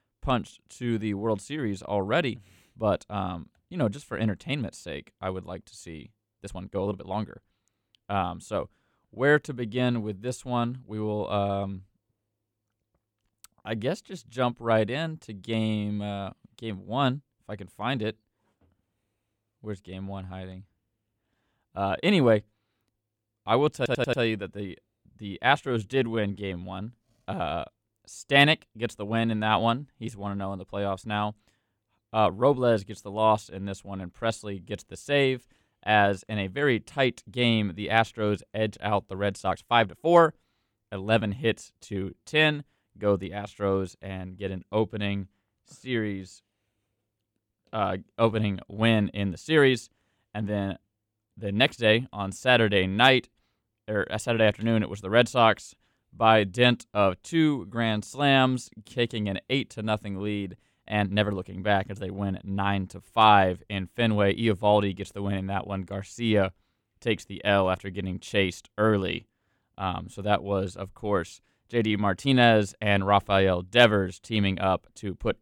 punched to the World Series already. But, um, you know, just for entertainment's sake, I would like to see this one go a little bit longer. Um, so, where to begin with this one? We will, um, I guess, just jump right in to game, uh, game one. If I can find it, where's Game One hiding? Uh, anyway, I will tell you that the the Astros did win Game One. Uh, Stanek gets the win in that one. He's one to zero in the playoffs now. Uh, Robles gets the loss in this one, and Presley gets the save as in a very tight game, the Astros edge out the Red Sox five to 11 hits to ten. Go the Astros and get an opening series. Uh, opening win in the series, and then the next day on Saturday night or Saturday afternoon, it was the Red Sox by dint of two grand slams, kicking an eight to nothing lead and never looking back as they win nine to five in Fenway. Iovaldi gets the win in that one. Garcia takes the L after getting chased early. Um, so that was, of course, J.D. Martinez and Rafael Devers teaming up to put